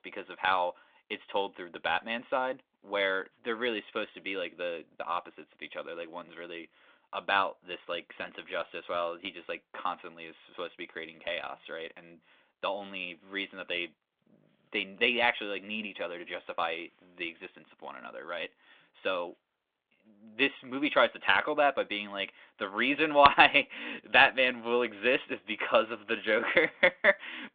because of how it's told through the Batman side where they're really supposed to be like the the opposites of each other, like one's really about this like sense of justice while he just like constantly is supposed to be creating chaos, right? And the only reason that they, they they actually like need each other to justify the existence of one another, right? So this movie tries to tackle that by being like, the reason why Batman will exist is because of the Joker.